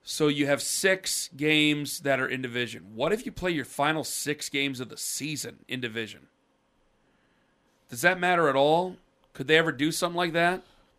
so you have six games that are in division what if you play your final six games of the season in division does that matter at all could they ever do something like that